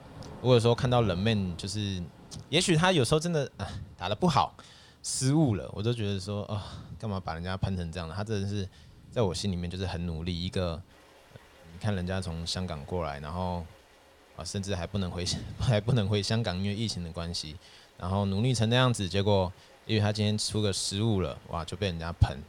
如果说看到冷们就是，也许他有时候真的打的不好，失误了，我就觉得说，哦，干嘛把人家喷成这样了？他真的是在我心里面就是很努力一个，你看人家从香港过来，然后啊，甚至还不能回，还不能回香港，因为疫情的关系，然后努力成那样子，结果因为他今天出个失误了，哇，就被人家喷